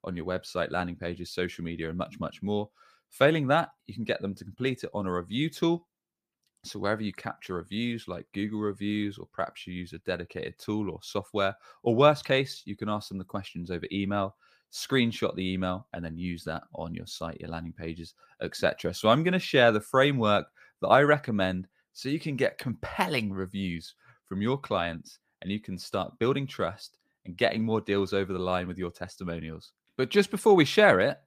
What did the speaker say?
on your website, landing pages, social media, and much, much more. Failing that, you can get them to complete it on a review tool. So, wherever you capture reviews like Google reviews, or perhaps you use a dedicated tool or software, or worst case, you can ask them the questions over email, screenshot the email, and then use that on your site, your landing pages, etc. So, I'm going to share the framework that I recommend so you can get compelling reviews from your clients and you can start building trust and getting more deals over the line with your testimonials. But just before we share it,